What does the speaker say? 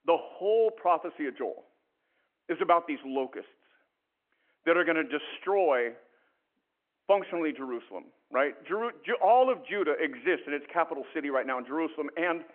The whole prophecy of Joel is about these locusts that are going to destroy functionally Jerusalem. Right, all of Judah exists in its capital city right now in Jerusalem, and